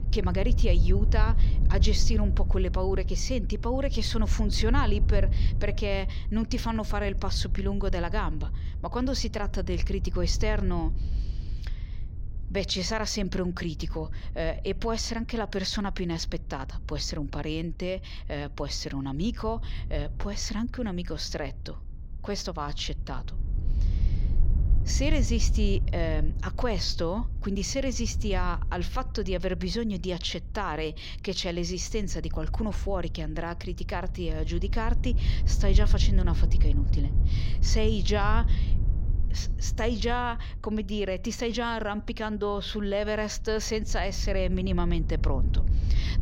che magari ti aiuta a gestire un po' quelle paure che senti, paure che sono funzionali per, perché non ti fanno fare il passo più lungo della gamba, ma quando si tratta del critico esterno... Beh, ci sarà sempre un critico eh, e può essere anche la persona più inaspettata, può essere un parente, eh, può essere un amico, eh, può essere anche un amico stretto. Questo va accettato. Se resisti eh, a questo, quindi se resisti a, al fatto di aver bisogno di accettare che c'è l'esistenza di qualcuno fuori che andrà a criticarti e a giudicarti, stai già facendo una fatica inutile. Sei già... Stai già, come dire, ti stai già arrampicando sull'Everest senza essere minimamente pronto.